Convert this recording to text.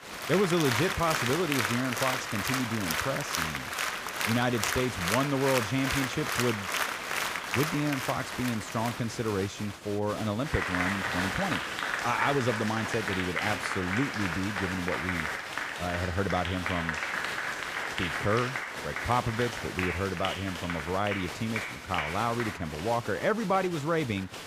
there was a legit possibility of De'Aaron Fox continued to impress and the United States won the world championships, would would De'Aaron Fox be in strong consideration for an Olympic run in 2020? I, I was of the mindset that he would absolutely be, given what we uh, had heard about him from Steve Kerr, Greg Popovich, what we had heard about him from a variety of teammates, from Kyle Lowry to Kimball Walker. Everybody was raving